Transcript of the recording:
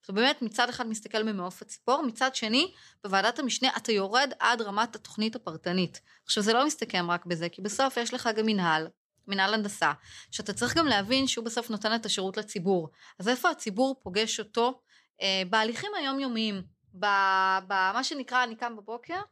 אתה באמת מצד אחד מסתכל במעוף הציפור, מצד שני, בוועדת המשנה אתה יורד עד רמת התוכנית הפרטנית. עכשיו זה לא מסתכם רק בזה, כי בסוף יש לך גם מנהל, מנהל הנדסה, שאתה צריך גם להבין שהוא בסוף נותן את השירות לציבור. אז איפה הציבור פוגש אותו? בהליכים היומיומיים, במה שנקרא, אני קם בבוקר,